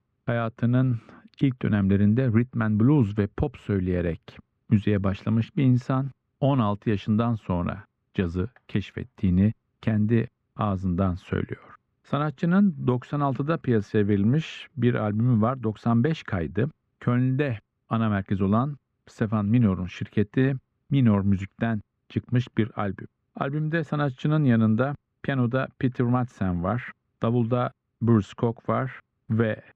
ilk dönemlerinde rhythm and blues ve pop söyleyerek müziğe başlamış bir insan. 16 yaşından sonra cazı keşfettiğini kendi ağzından söylüyor. Sanatçının 96'da piyasaya verilmiş bir albümü var. 95 kaydı. Köln'de ana merkez olan Stefan Minor'un şirketi Minor Müzik'ten çıkmış bir albüm. Albümde sanatçının yanında piyanoda Peter Madsen var. Davulda Bruce Cock var ve